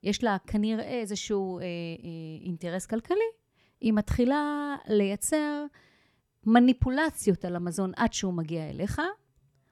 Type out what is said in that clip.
יש לה כנראה איזשהו אינטרס כלכלי, היא מתחילה לייצר מניפולציות על המזון עד שהוא מגיע